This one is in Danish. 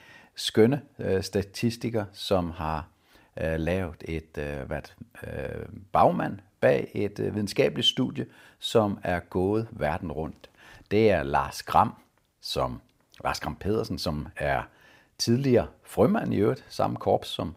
skønne statistiker, som har lavet et hvad, bagmand, Bag et videnskabeligt studie, som er gået verden rundt. Det er Lars Kram, som Lars Kram Pedersen, som er tidligere frømand i øvrigt, samme korps som